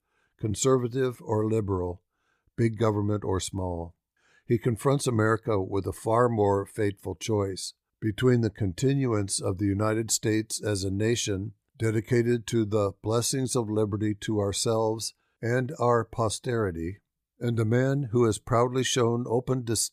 conservative or liberal big government or small he confronts america with a far more fateful choice between the continuance of the united states as a nation dedicated to the blessings of liberty to ourselves and our posterity and a man who has proudly shown open